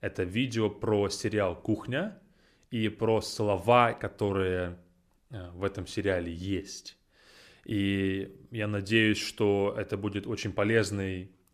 это видео про сериал «Кухня» и про слова, которые в этом сериале есть. И я надеюсь, что это будет очень полезный